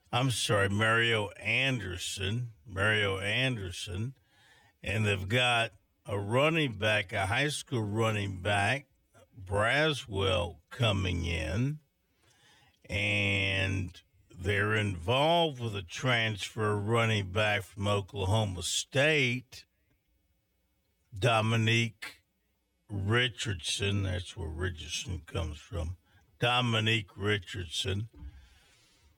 I'm sorry, Mario Anderson. Mario Anderson. And they've got a running back, a high school running back, Braswell, coming in. And they're involved with a transfer running back from Oklahoma State, Dominique Richardson. That's where Richardson comes from. Dominique Richardson.